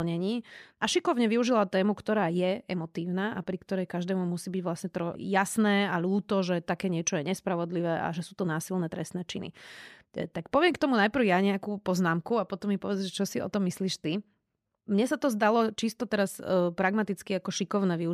A šikovne využila tému, ktorá je emotívna a pri ktorej každému musí byť vlastne jasná a lúto, že také niečo je nespravodlivé a že sú to násilné, trestné činy. Tak poviem k tomu najprv ja nejakú poznámku a potom mi povedz, čo si o tom myslíš ty. Mne sa to zdalo čisto teraz pragmaticky ako šikovné